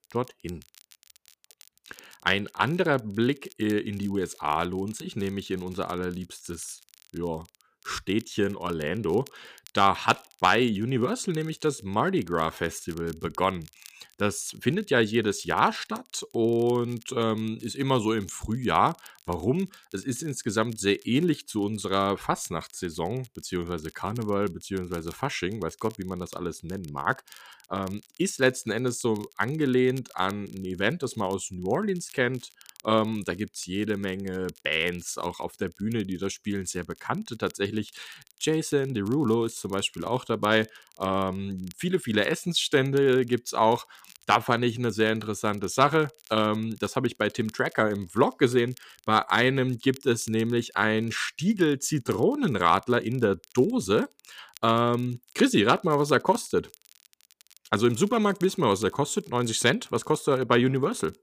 dorthin. Ein anderer Blick in die USA lohnt sich, nämlich in unser allerliebstes, ja, Städtchen Orlando, da hat bei Universal nämlich das Mardi Gras Festival begonnen. Das findet ja jedes Jahr statt und ähm, ist immer so im Frühjahr. Warum? Es ist insgesamt sehr ähnlich zu unserer Fastnachtssaison beziehungsweise Karneval beziehungsweise Fasching, weiß Gott wie man das alles nennen mag, ähm, ist letzten Endes so angelehnt an ein Event, das man aus New Orleans kennt. Um, da gibt es jede Menge Bands, auch auf der Bühne, die das spielen, sehr bekannte tatsächlich. Jason Derulo ist zum Beispiel auch dabei. Um, viele, viele Essensstände gibt es auch. Da fand ich eine sehr interessante Sache. Um, das habe ich bei Tim Tracker im Vlog gesehen. Bei einem gibt es nämlich einen Stiegel Zitronenradler in der Dose. Um, Chrissy, rat mal, was er kostet. Also im Supermarkt wissen wir, was er kostet. 90 Cent. Was kostet er bei Universal,